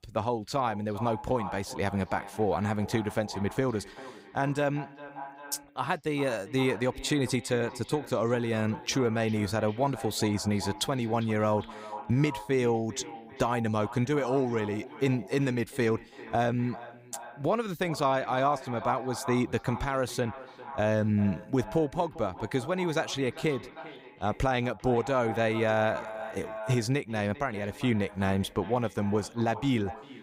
the whole time, and there was no point basically having a back four and having two defensive midfielders. And. Um, I had the uh, the the opportunity to to talk to Aurelian Chiumeni, who's had a wonderful season he's a 21 year old midfield dynamo can do it all really in in the midfield um, one of the things I, I asked him about was the the comparison um, with Paul Pogba because when he was actually a kid uh, playing at Bordeaux they uh, it, his nickname apparently had a few nicknames but one of them was Labile